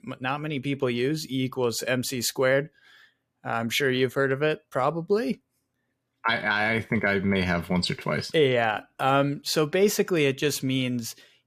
not many people use e equals mc squared. I'm sure you've heard of it, probably. I, I think I may have once or twice. Yeah. Um, so basically, it just means